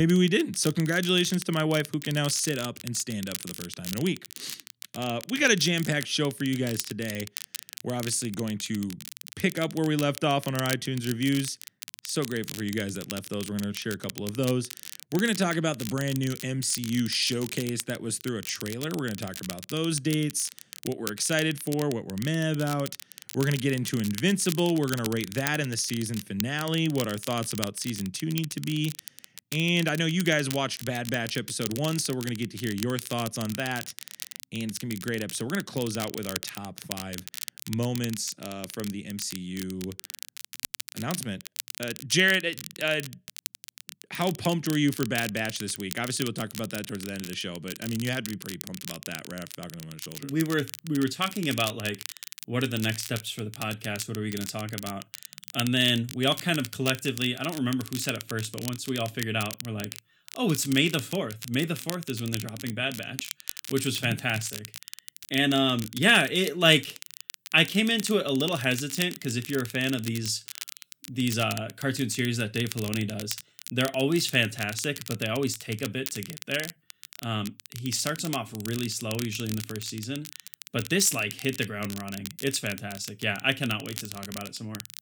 we didn't. So, congratulations to my wife, who can now sit up and stand up for the first time in a week. Uh, we got a jam packed show for you guys today. We're obviously going to pick up where we left off on our iTunes reviews. So grateful for you guys that left those. We're going to share a couple of those. We're going to talk about the brand new MCU showcase that was through a trailer. We're going to talk about those dates, what we're excited for, what we're mad about. We're going to get into Invincible. We're going to rate that in the season finale, what our thoughts about season two need to be. And I know you guys watched Bad Batch episode one, so we're going to get to hear your thoughts on that. And it's going to be a great episode. We're going to close out with our top five moments uh, from the MCU announcement. Uh, Jared, uh, uh, how pumped were you for Bad Batch this week? Obviously, we'll talk about that towards the end of the show, but I mean, you had to be pretty pumped about that right after Falcon and the Soldier. We were, we were talking about like, what are the next steps for the podcast? What are we going to talk about? And then we all kind of collectively—I don't remember who said it first—but once we all figured out, we're like, "Oh, it's May the fourth. May the fourth is when they're dropping Bad Batch, which was fantastic." And um, yeah, it like I came into it a little hesitant because if you're a fan of these these uh, cartoon series that Dave Filoni does, they're always fantastic, but they always take a bit to get there. Um, he starts them off really slow, usually in the first season but this like hit the ground running it's fantastic yeah i cannot wait to talk about it some more